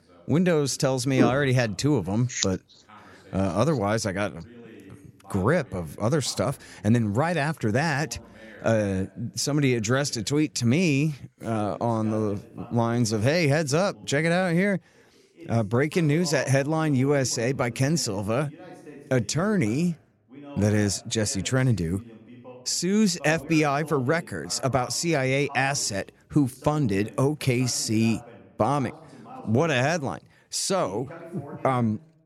Windows tells me Ooh. I already had two of them, but uh, otherwise I got a grip of other stuff and then right after that uh, somebody addressed a tweet to me uh, on the lines of hey heads up check it out here uh, breaking news at headline USA by Ken Silva attorney that is Jesse trinidou sues FBI for records about CIA asset who funded OKC bombing what a headline so um